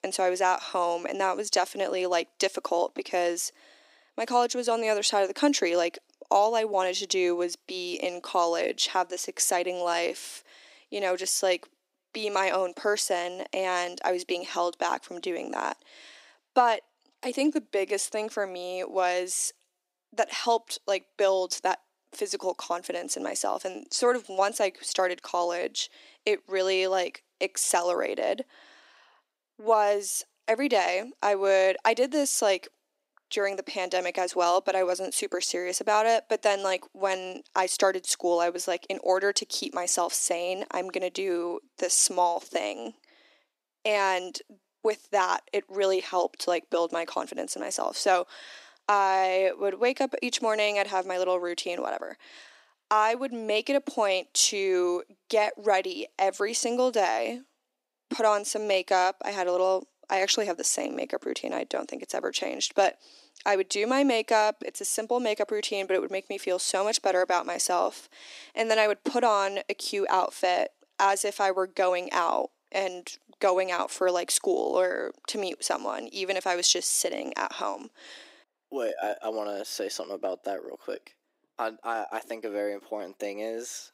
And so I was at home. And that was definitely like difficult because my college was on the other side of the country. Like all I wanted to do was be in college, have this exciting life, you know, just like be my own person. And I was being held back from doing that. But I think the biggest thing for me was that helped like build that. Physical confidence in myself. And sort of once I started college, it really like accelerated. Was every day I would, I did this like during the pandemic as well, but I wasn't super serious about it. But then, like, when I started school, I was like, in order to keep myself sane, I'm going to do this small thing. And with that, it really helped like build my confidence in myself. So I would wake up each morning, I'd have my little routine, whatever. I would make it a point to get ready every single day, put on some makeup. I had a little, I actually have the same makeup routine. I don't think it's ever changed, but I would do my makeup. It's a simple makeup routine, but it would make me feel so much better about myself. And then I would put on a cute outfit as if I were going out and going out for like school or to meet someone, even if I was just sitting at home. Wait, I, I wanna say something about that real quick. I, I I think a very important thing is